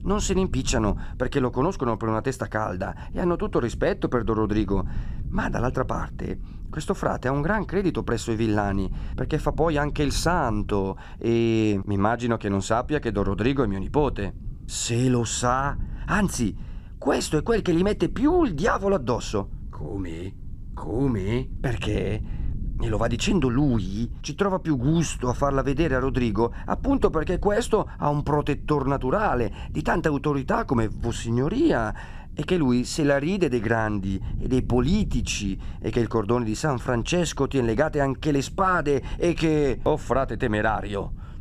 Non se ne impicciano, perché lo conoscono per una testa calda e hanno tutto rispetto per Don Rodrigo. Ma dall'altra parte, questo frate ha un gran credito presso i villani, perché fa poi anche il santo e mi immagino che non sappia che Don Rodrigo è mio nipote. Se lo sa! Anzi, questo è quel che gli mette più il diavolo addosso. Come? Come? Perché? Me lo va dicendo lui, ci trova più gusto a farla vedere a Rodrigo appunto perché questo ha un protettor naturale, di tanta autorità come Vossignoria... Signoria. E che lui se la ride dei grandi e dei politici, e che il cordone di San Francesco tien legate anche le spade, e che. Oh, frate temerario!